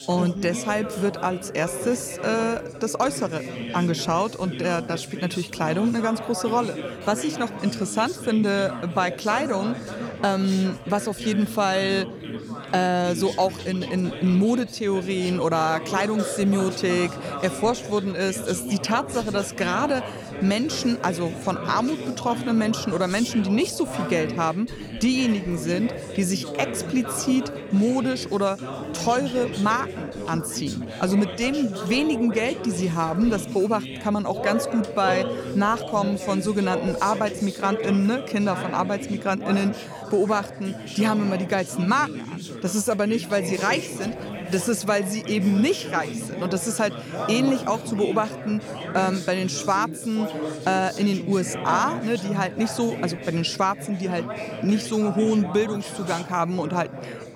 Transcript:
Und mhm. deshalb wird als erstes äh, das Äußere angeschaut und äh, da spielt natürlich Kleidung eine ganz große Rolle. Was ich noch interessant finde bei Kleidung, ähm, was auf jeden Fall äh, so auch in, in, in Modetheorien oder Kleidungssemiotik erforscht worden ist, ist die Tatsache, dass gerade Menschen, also von Armut betroffene Menschen oder Menschen, die nicht so viel Geld haben, diejenigen sind, die sich explizit modisch oder teure Marken anziehen. Also mit dem wenigen Geld, die sie haben, das beobachtet kann man auch ganz gut bei Nachkommen von sogenannten ArbeitsmigrantInnen, ne? Kinder von ArbeitsmigrantInnen beobachten, die haben immer die geilsten Marken an. Das ist aber nicht, weil sie reich sind, das ist, weil sie eben nicht reich sind. Und das ist halt ähnlich auch zu beobachten ähm, bei den Schwarzen äh, in den USA, ne? die halt nicht so, also bei den Schwarzen, die halt nicht so einen hohen Bildungszugang haben und halt...